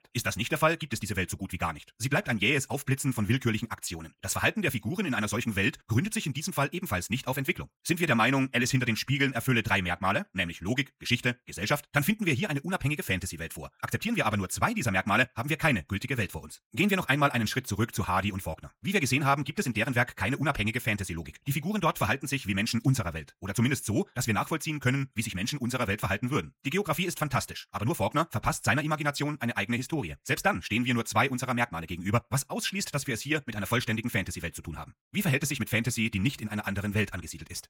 Ist das nicht der Fall, gibt es diese Welt so gut wie gar nicht. Sie bleibt ein jähes Aufblitzen von willkürlichen Aktionen. Das Verhalten der Figuren in einer solchen Welt gründet sich in diesem Fall ebenfalls nicht auf Entwicklung. Sind wir der Meinung, Alice hinter den Spiegeln erfülle drei Merkmale, nämlich Logik, Geschichte, Gesellschaft, dann finden wir hier eine unabhängige Fantasy Welt vor. Akzeptieren wir aber nur zwei dieser Merkmale, haben wir keine gültige Welt vor uns. Gehen wir noch einmal einen Schritt zurück zu Hardy und Faulkner. Wie wir gesehen haben, gibt es in deren Werk keine unabhängige Fantasy-Logik. Die Figuren dort verhalten sich wie Menschen unserer Welt. Oder zumindest so, dass wir nachvollziehen können, wie sich Menschen unserer Welt verhalten würden. Die Geografie ist fantastisch, aber nur Faulkner verpasst seiner Imagination eine eigene Historie. Selbst dann stehen wir nur zwei unserer Merkmale gegenüber, was ausschließt, dass wir es hier mit einer vollständigen Fantasy-Welt zu tun haben. Wie verhält es sich mit Fantasy, die nicht in einer anderen Welt angesiedelt ist?